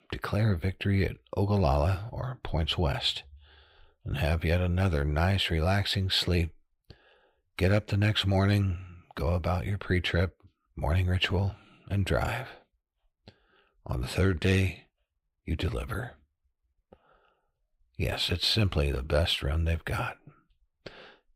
declare victory at Ogallala or Points West. And have yet another nice relaxing sleep. Get up the next morning, go about your pre trip morning ritual, and drive. On the third day, you deliver. Yes, it's simply the best run they've got.